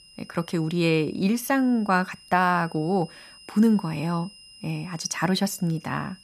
그렇게 우리의 일상과 같다고 보는 거예요. 예, 아주 잘 오셨습니다.